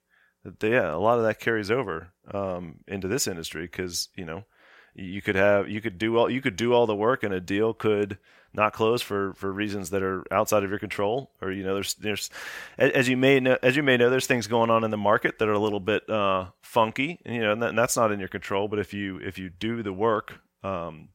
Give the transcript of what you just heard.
that yeah, a lot of that carries over um, into this industry because you know you could have you could do all you could do all the work, and a deal could not close for, for reasons that are outside of your control, or you know there's, there's as you may know as you may know there's things going on in the market that are a little bit uh, funky, you know, and, that, and that's not in your control. But if you if you do the work um,